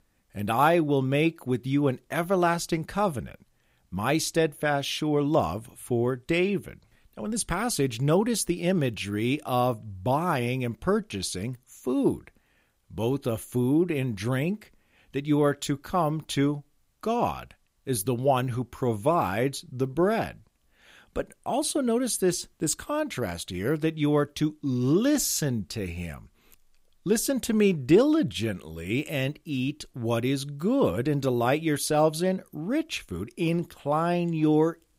and I will make with you an everlasting covenant, my steadfast, sure love for David. Now, in this passage, notice the imagery of buying and purchasing food, both of food and drink, that you are to come to god, is the one who provides the bread. but also notice this, this contrast here that you are to listen to him. listen to me diligently and eat what is good and delight yourselves in rich food. incline your